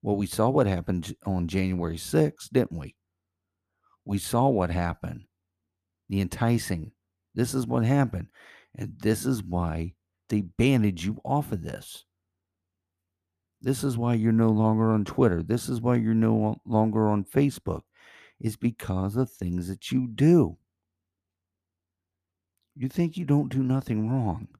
Well, we saw what happened on January 6th, didn't we? We saw what happened. The enticing. This is what happened. And this is why they bandaged you off of this this is why you're no longer on twitter this is why you're no longer on facebook is because of things that you do you think you don't do nothing wrong